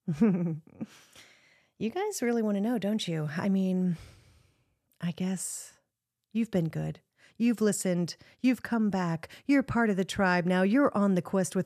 you guys really want to know, don't you? I mean, I guess you've been good. You've listened. You've come back. You're part of the tribe now. You're on the quest